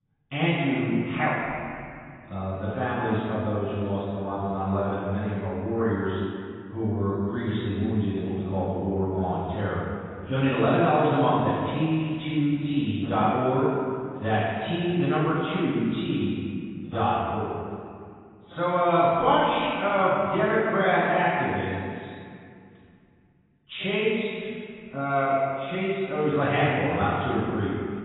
and to help uh, the families of those who lost their lives on 9 11 and many of our warriors who were grievously wounded in what we call the War on Terror. Donate $11 a month at t2t.org. That's T the number two T dot org. So a bunch of Democrat activists chased uh, chased oh it was like a handful of them, I don't know, two or three.